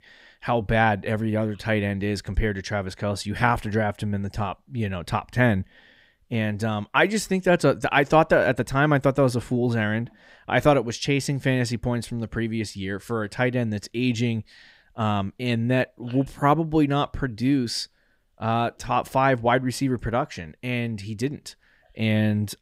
how bad every other tight end is compared to Travis Kelsey. You have to draft him in the top, you know, top ten. And um I just think that's a I thought that at the time I thought that was a fool's errand. I thought it was chasing fantasy points from the previous year for a tight end that's aging um, and that will probably not produce uh, top five wide receiver production, and he didn't, and